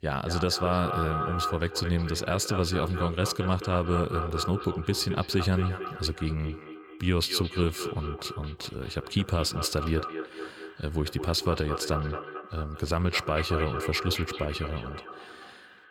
Ja, also das war, äh, um es vorwegzunehmen, das erste, was ich auf dem Kongress gemacht habe, äh, das Notebook ein bisschen absichern, also gegen BIOS-Zugriff und, und äh, ich habe Keypass installiert, äh, wo ich die Passwörter jetzt dann äh, gesammelt speichere und verschlüsselt speichere und